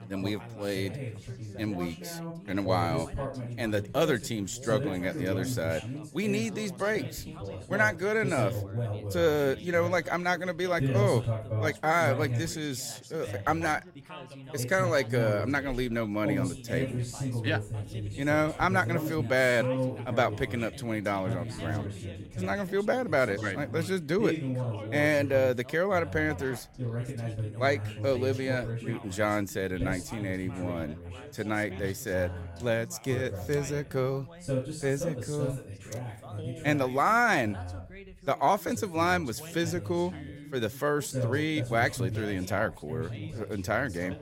than we have played in weeks in a while and the other team struggling at the other side. We need these breaks. We're not good enough to you know like i'm not gonna be like oh like i like this is uh, i'm not it's kind of like uh i'm not gonna leave no money on the table yeah you know i'm not gonna feel bad about picking up $20 off the ground it's not gonna feel bad about it right like let's just do it and uh, the carolina panthers like olivia newton-john said in 1981 tonight they said let's get physical physical and the line the offensive line was physical for the first 3, well actually through the entire quarter, entire game,